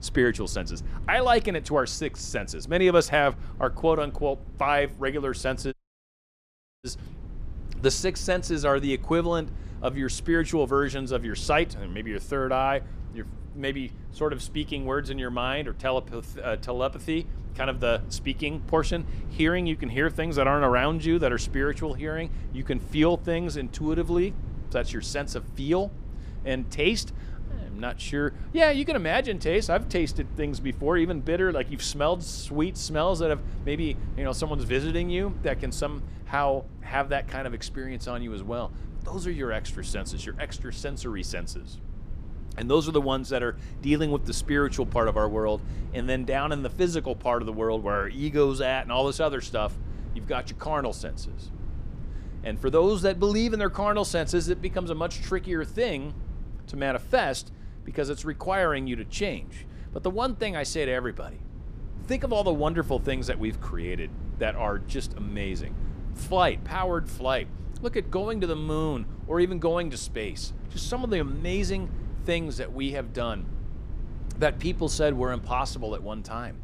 spiritual senses. I liken it to our sixth senses. Many of us have our quote unquote five regular senses. The sixth senses are the equivalent of your spiritual versions of your sight, and maybe your third eye, your maybe sort of speaking words in your mind or telepath- uh, telepathy, kind of the speaking portion, hearing, you can hear things that aren't around you that are spiritual hearing, you can feel things intuitively, so that's your sense of feel and taste. I'm not sure. Yeah, you can imagine taste. I've tasted things before, even bitter, like you've smelled sweet smells that have maybe, you know, someone's visiting you that can somehow have that kind of experience on you as well. But those are your extra senses, your extra sensory senses. And those are the ones that are dealing with the spiritual part of our world. And then down in the physical part of the world where our ego's at and all this other stuff, you've got your carnal senses. And for those that believe in their carnal senses, it becomes a much trickier thing. To manifest because it's requiring you to change. But the one thing I say to everybody think of all the wonderful things that we've created that are just amazing. Flight, powered flight. Look at going to the moon or even going to space. Just some of the amazing things that we have done that people said were impossible at one time.